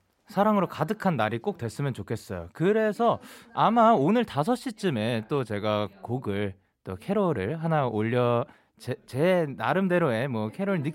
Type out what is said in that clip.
사랑으로 가득한 날이 꼭 됐으면 좋겠어요 그래서 아마 오늘 (5시쯤에) 또 제가 곡을 또 캐롤을 하나 올려 제, 제 나름대로의 뭐 캐롤